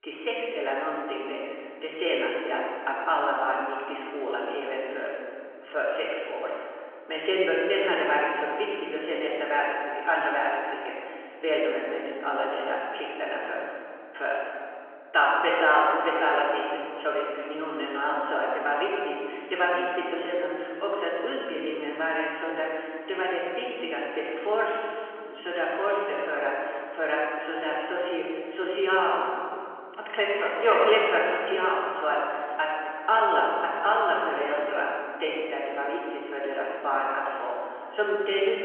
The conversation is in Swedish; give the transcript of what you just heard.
eller någonting det, det senaste att, att alla barn gick till skolan även för, för sex år. Men sen, sen har det varit så viktigt och sen efter världskrig, andra världskriget, väl med, med alla de där plikterna för, för att ta, betala, betala till Sovjetunionen och allt så att det var riktigt. Det var viktigt och sen att också att utbildningen var en sån där, det var det viktigaste for, så där forsen för att klättra socialt så att, att, alla, att alla föräldrar tänkte att det var viktigt för deras barn att få, som det är nu,